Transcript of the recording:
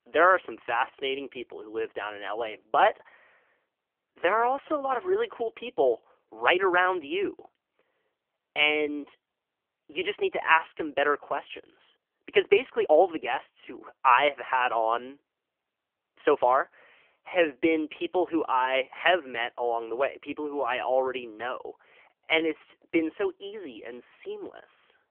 there are some fascinating people who live down in LA, but there are also a lot of really cool people right around you. And you just need to ask them better questions. Because basically, all of the guests who I have had on so far have been people who I have met along the way, people who I already know. And it's been so easy and seamless.